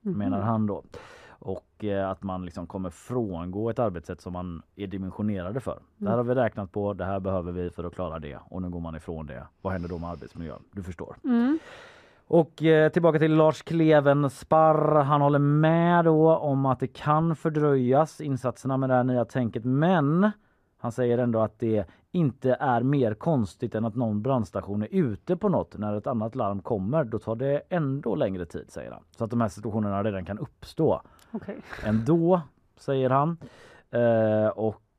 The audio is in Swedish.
mm. menar han då. Och eh, att man liksom kommer frångå ett arbetssätt som man är dimensionerade för. Mm. Det här har vi räknat på, det här behöver vi för att klara det och nu går man ifrån det. Vad händer då med arbetsmiljön? Du förstår. Mm. Och eh, tillbaka till Lars Kleven Sparr, Han håller med då om att det kan fördröjas insatserna med det här nya tänket men han säger ändå att det inte är mer konstigt än att någon brandstation är ute. på något När ett annat larm kommer Då tar det ändå längre tid. Säger han. Så att de här situationerna redan kan uppstå. Okay. Ändå, säger han. Eh,